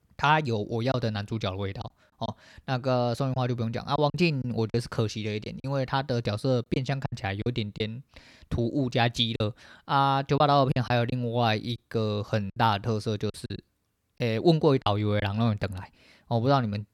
他有我要的男主角的味道哦，那个宋芸花就不用讲啊，王静我觉得是可惜的一点，因为他的角色变相看起来有点点突兀加鸡了啊。《九八刀》片还有另外一个很大的特色就是，诶，问过一导游的人，让你等来。我、哦、不知道你们